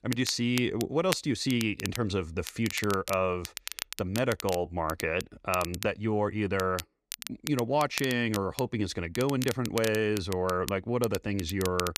I mean do you see what else do you see in terms of the future of the medical market um, that you're either you know watching or hoping it's going to go in different ways, or like what are the things you're